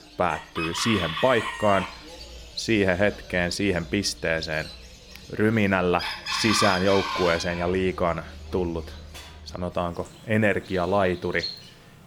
päättyy siihen paikkaan, siihen hetkeen, siihen pisteeseen ryminällä sisään joukkueeseen ja liikaan tullut, sanotaanko, energialaituri